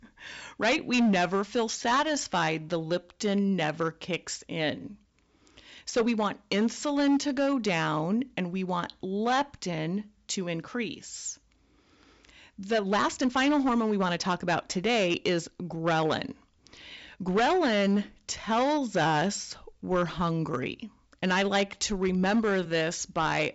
right? We never feel satisfied. The leptin never kicks in. So we want insulin to go down and we want leptin to increase. The last and final hormone we want to talk about today is ghrelin. Ghrelin tells us we're hungry. And I like to remember this by